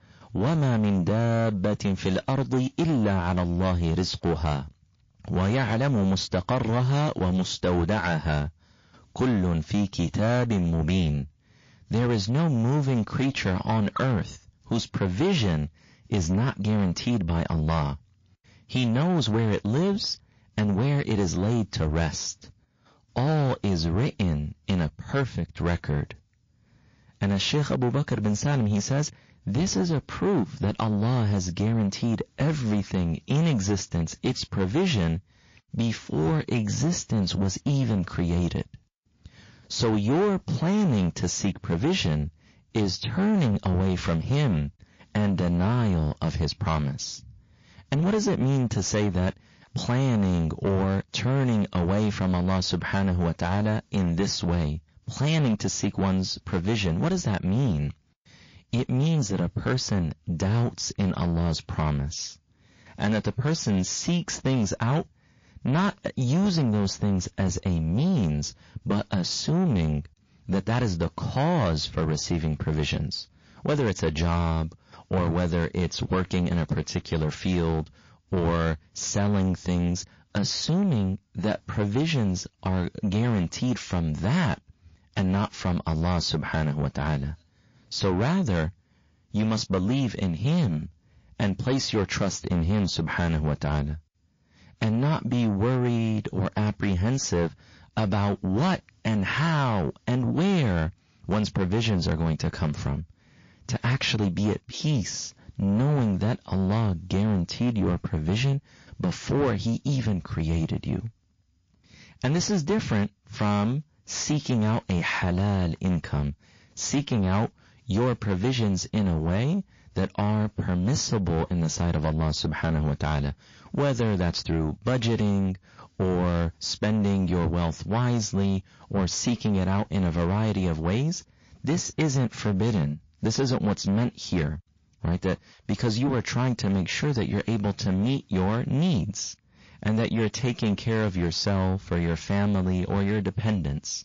there is no moving creature on earth whose provision is not guaranteed by Allah. He knows where it lives and where it is laid to rest. All is written in a perfect record. And as Shaykh Abu Bakr bin Salim, he says. This is a proof that Allah has guaranteed everything in existence, its provision, before existence was even created. So, your planning to seek provision is turning away from Him and denial of His promise. And what does it mean to say that planning or turning away from Allah subhanahu wa ta'ala in this way, planning to seek one's provision, what does that mean? It means that a person doubts in Allah's promise and that the person seeks things out, not using those things as a means, but assuming that that is the cause for receiving provisions. Whether it's a job or whether it's working in a particular field or selling things, assuming that provisions are guaranteed from that and not from Allah subhanahu wa ta'ala. So, rather, you must believe in Him and place your trust in Him, Subhanahu wa Ta'ala, and not be worried or apprehensive about what and how and where one's provisions are going to come from. To actually be at peace knowing that Allah guaranteed your provision before He even created you. And this is different from seeking out a halal income, seeking out your provisions in a way that are permissible in the sight of Allah Subhanahu wa Ta'ala whether that's through budgeting or spending your wealth wisely or seeking it out in a variety of ways this isn't forbidden this isn't what's meant here right that because you are trying to make sure that you're able to meet your needs and that you're taking care of yourself or your family or your dependents